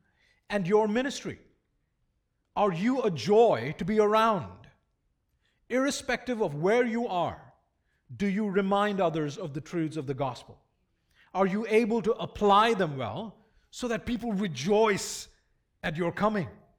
and your ministry are you a joy to be around irrespective of where you are do you remind others of the truths of the gospel? Are you able to apply them well so that people rejoice at your coming?